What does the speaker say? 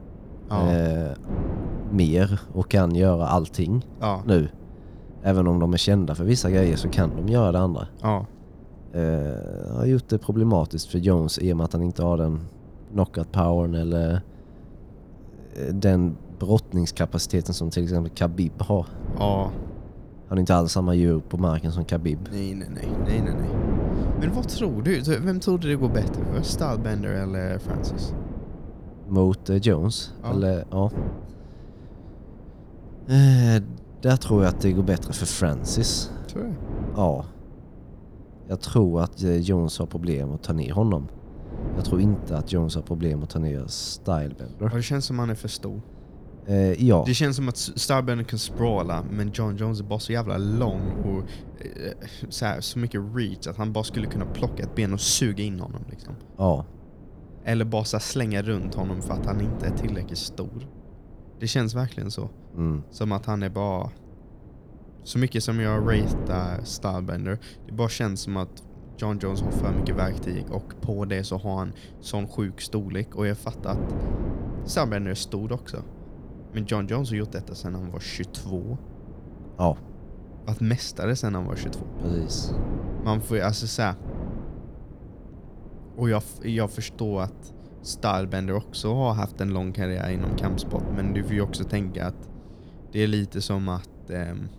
ja. eh, mer och kan göra allting ja. nu. Även om de är kända för vissa grejer så kan de göra det andra. Ja. Eh, har gjort det problematiskt för Jones i och med att han inte har den knockout powern eller den brottningskapaciteten som till exempel Khabib har. Ja. Han är inte alls samma djur på marken som Khabib. Nej, nej, nej. nej, nej, nej. Men vad tror du? Vem tror du det går bättre för? Stylebender eller Francis? Mot Jones? Ja. Eller, ja. Där tror jag att det går bättre för Francis. Tror du? Ja. Jag tror att Jones har problem att ta ner honom. Jag tror inte att Jones har problem att ta ner Stylebender. Och det känns som man han är för stor. Ja. Det känns som att Starbender kan språla men John Jones är bara så jävla lång och så, här, så mycket reach att han bara skulle kunna plocka ett ben och suga in honom. Liksom. Ja. Eller bara här, slänga runt honom för att han inte är tillräckligt stor. Det känns verkligen så. Mm. Som att han är bara... Så mycket som jag rejtar Starbender, det bara känns som att John Jones har för mycket verktyg och på det så har han sån sjuk storlek. Och jag fattar att Starbender är stor också. Men John Jones har gjort detta sedan han var 22. Ja. Oh. Att mästare sedan han var 22. Precis. Man får ju, alltså säga. Och jag, jag förstår att Starbender också har haft en lång karriär inom kampsport. Men du får ju också tänka att det är lite som att. Ehm,